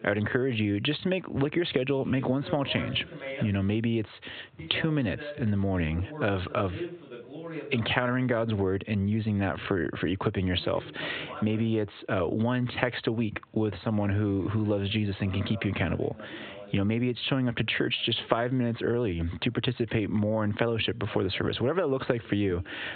i would encourage you just to make look at your schedule make one small change you know maybe it's two minutes in the morning of, of encountering god's word and using that for, for equipping yourself maybe it's uh, one text a week with someone who, who loves jesus and can keep you accountable you know, maybe it's showing up to church just five minutes early to participate more in fellowship before the service. whatever that looks like for you,